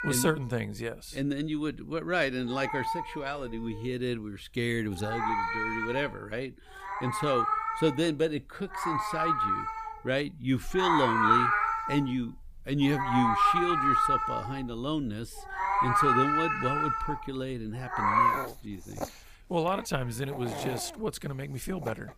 With and, certain things, yes. And then you would well, right, and like our sexuality, we hid it, we were scared, it was ugly, it was dirty, whatever, right? And so so then but it cooks inside you, right? You feel lonely and you and you have you shield yourself behind the loneliness and so then what what would percolate and happen next, do you think? Well, a lot of times then it was just what's gonna make me feel better?